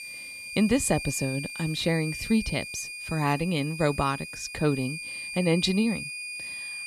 In this episode, I'm sharing three tips for adding in robotics, coding, and engineering.